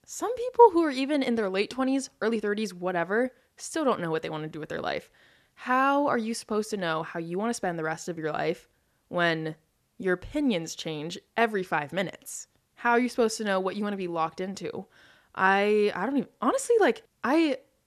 some people who are even in their late 20s, early 30s, whatever, still don't know what they want to do with their life. How are you supposed to know how you want to spend the rest of your life when your opinions change every five minutes? How are you supposed to know what you want to be locked into? I I don't even honestly like I